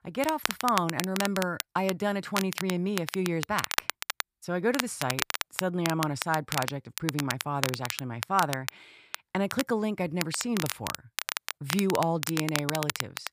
I get off the phone and remember I had done a 23andMe a few years back. So I go to the site, suddenly I'm on a side project of proving my father is actually my father, and I click a link I'd never seen before. View all DNA relatives.